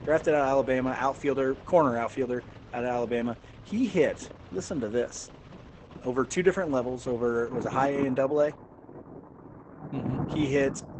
drafted out of alabama outfielder corner outfielder out of alabama he hit listen to this over two different levels over was a high a and double a mm-hmm. he hit